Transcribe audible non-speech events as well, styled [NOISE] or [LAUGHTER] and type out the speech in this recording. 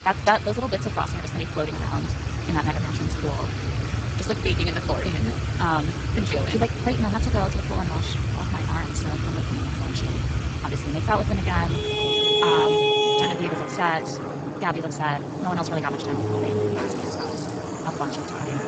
That's that those little bits of frosting are just going to be floating around in that mega mansion's pool. Just like baking in the chlorine. Ugh. Um [LAUGHS] congealing. She's like, "Clayton, I have to go to the pool and wash off my arms so come with me and then she obviously makes out with him again um Genevieve is upset Gabby is upset no one else really got much time with Clayton and Cassidy has gotten a bunch of time